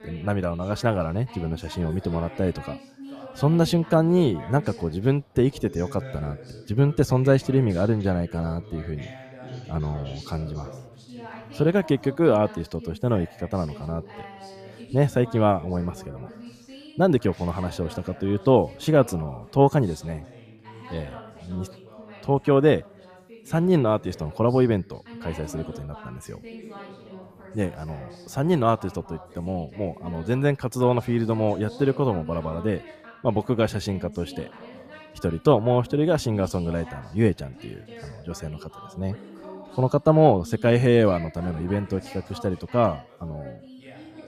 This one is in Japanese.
て、涙を流しながらね、自分の写真を見てもらったりとか、そんな瞬間になんかこう、自分って生きててよかったなって、自分って存在してる意味があるんじゃないかなっていう風に、あのー、感じます。それが結局、アーティストとしての生き方なのかなって、ね、最近は思いますけども。なんで今日この話をしたかというと、4月の10日にですね、えー、に東京で3人のアーティストのコラボイベントを開催することになったんですよ。で、あの3人のアーティストといっても、もうあの全然活動のフィールドもやってることもバラバラで、まあ、僕が写真家として一人と、もう一人がシンガーソングライターのゆえちゃんっていうあの女性の方ですね。この方も世界平和のためのイベントを企画したりとか、あの